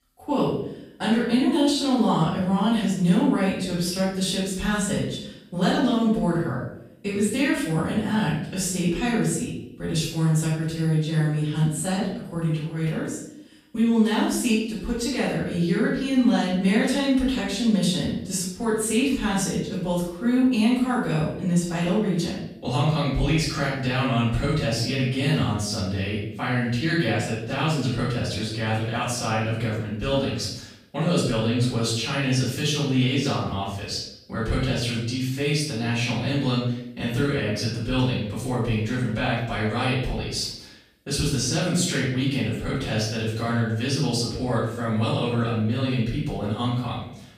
Quote, under international law, Iran has no right to obstruct the ship's passage, let alone board her. It was therefore an act of state piracy, British Foreign Secretary Jeremy Hunt said, according to Reuters. We will now seek to put together a European led maritime protection mission to support safe passage of both crew and cargo in this vital region. Well, Hong Kong police cracked down on protests yet again on Sunday, firing tear gas at thousands of protesters gathered outside of government buildings. One of those buildings was China's official liaison office, where protesters defaced the national emblem and threw eggs at the building before being driven back by riot police. This was the seventh straight weekend of protests that have garnered visible support from well over a million people in Hong Kong.